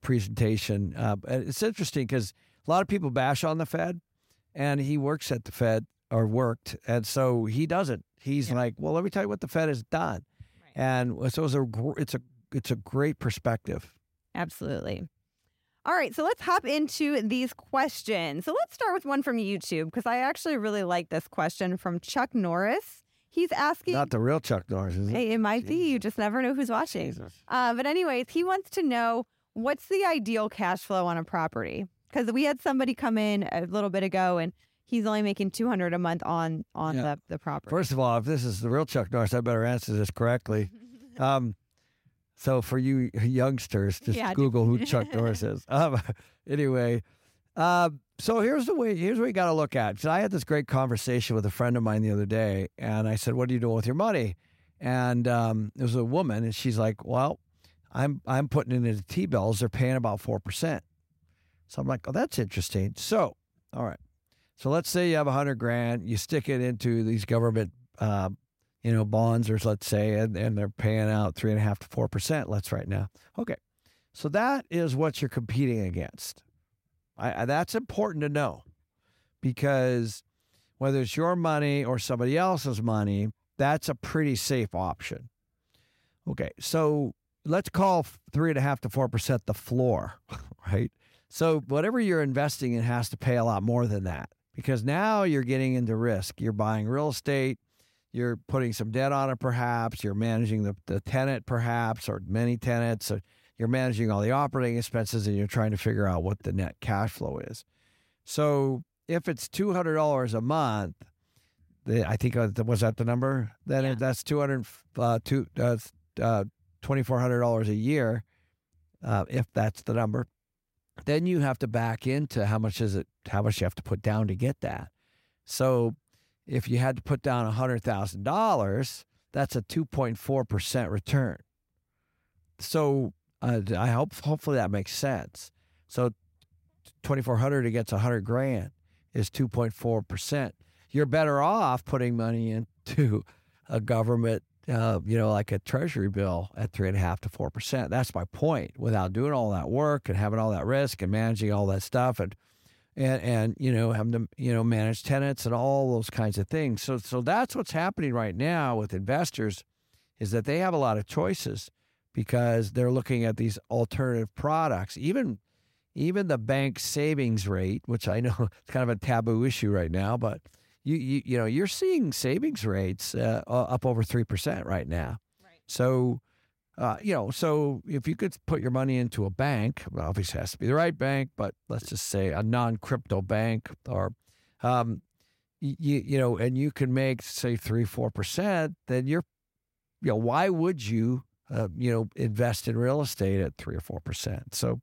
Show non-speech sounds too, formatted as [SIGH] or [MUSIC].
presentation. Uh, it's interesting because a lot of people bash on the Fed, and he works at the Fed or worked, and so he doesn't. He's yeah. like, well, let me tell you what the Fed has done. And so it's a it's a it's a great perspective. Absolutely. All right, so let's hop into these questions. So let's start with one from YouTube because I actually really like this question from Chuck Norris. He's asking, not the real Chuck Norris. Hey, it might be. You just never know who's watching. But anyways, he wants to know what's the ideal cash flow on a property because we had somebody come in a little bit ago and. He's only making two hundred a month on, on yeah. the, the property. First of all, if this is the real Chuck Norris, I better answer this correctly. [LAUGHS] um, so for you youngsters, just yeah, Google [LAUGHS] who Chuck Norris is. Um, anyway. Uh, so here's the way here's what you gotta look at. So I had this great conversation with a friend of mine the other day, and I said, What are you doing with your money? And um it was a woman and she's like, Well, I'm I'm putting it into T bells, they're paying about four percent. So I'm like, Oh, that's interesting. So, all right. So let's say you have a hundred grand, you stick it into these government, uh, you know, bonds or let's say, and, and they're paying out three and a half to four percent. Let's right now. Okay, so that is what you're competing against. I, I, that's important to know, because whether it's your money or somebody else's money, that's a pretty safe option. Okay, so let's call three and a half to four percent the floor, right? So whatever you're investing in has to pay a lot more than that. Because now you're getting into risk. You're buying real estate, you're putting some debt on it, perhaps, you're managing the, the tenant, perhaps, or many tenants. Or you're managing all the operating expenses and you're trying to figure out what the net cash flow is. So if it's $200 a month, the, I think, was that the number? Then that, yeah. that's $2,400 uh, two, uh, $2, a year, uh, if that's the number then you have to back into how much is it how much you have to put down to get that so if you had to put down a $100000 that's a 2.4% return so i hope hopefully that makes sense so 2400 against 100 grand is 2.4% you're better off putting money into a government uh, you know, like a treasury bill at three and a half to 4%. That's my point. Without doing all that work and having all that risk and managing all that stuff and, and, and, you know, having to, you know, manage tenants and all those kinds of things. So, so that's what's happening right now with investors is that they have a lot of choices because they're looking at these alternative products. Even, even the bank savings rate, which I know it's kind of a taboo issue right now, but. You, you, you know you're seeing savings rates uh, up over 3% right now right so uh, you know so if you could put your money into a bank well, obviously it has to be the right bank but let's just say a non-crypto bank or um, you, you know and you can make say 3-4% then you're you know why would you uh, you know invest in real estate at 3 or 4% so